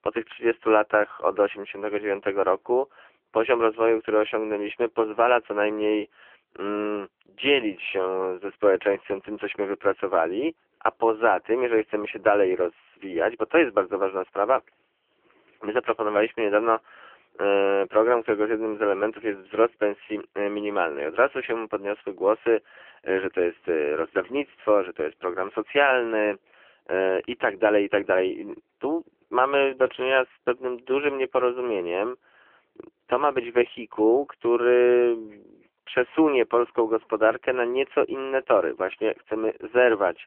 po tych 30 latach od 1989 roku poziom rozwoju, który osiągnęliśmy, pozwala co najmniej mm, dzielić się ze społeczeństwem tym, cośmy wypracowali a poza tym, jeżeli chcemy się dalej rozwijać, bo to jest bardzo ważna sprawa, my zaproponowaliśmy niedawno program, którego jednym z elementów jest wzrost pensji minimalnej. Od razu się mu podniosły głosy, że to jest rozdawnictwo, że to jest program socjalny i tak dalej, i tak dalej. I tu mamy do czynienia z pewnym dużym nieporozumieniem. To ma być wehikuł, który przesunie polską gospodarkę na nieco inne tory. Właśnie chcemy zerwać